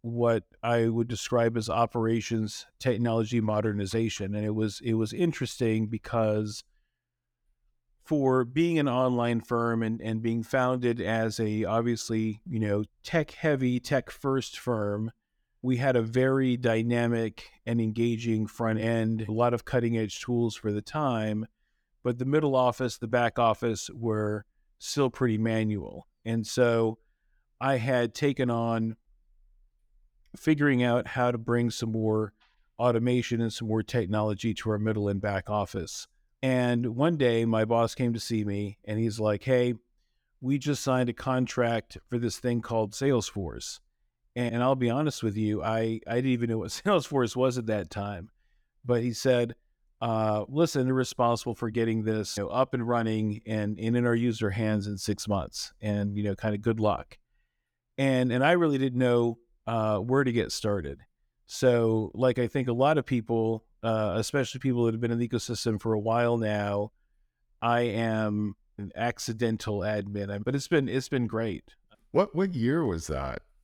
what I would describe as operations technology modernization and it was it was interesting because for being an online firm and and being founded as a obviously you know tech heavy tech first firm we had a very dynamic and engaging front end a lot of cutting edge tools for the time but the middle office the back office were still pretty manual and so I had taken on figuring out how to bring some more automation and some more technology to our middle and back office. And one day, my boss came to see me and he's like, Hey, we just signed a contract for this thing called Salesforce. And I'll be honest with you, I, I didn't even know what Salesforce was at that time. But he said, uh, Listen, they're responsible for getting this you know, up and running and, and in our user hands in six months. And, you know, kind of good luck. And, and I really didn't know uh, where to get started. so like I think a lot of people uh, especially people that have been in the ecosystem for a while now I am an accidental admin I, but it's been it's been great what what year was that?